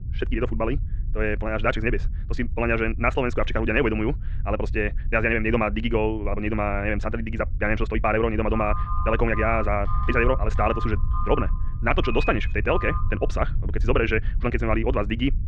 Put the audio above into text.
všetky tieto futbaly, to je plne až dáček z nebes. To si plne že na Slovensku a v Čechách ľudia neuvedomujú, ale proste, ja, ja neviem, niekto má Digigo, alebo niekto má, neviem, satelit Digi za, ja neviem, čo to stojí, pár euro, niekto má doma Telekom, jak ja, za 30 euro, ale stále to sú, že drobné. Na to, čo dostaneš v tej telke, ten obsah, lebo keď si zoberieš, že už len keď sme mali od vás Digi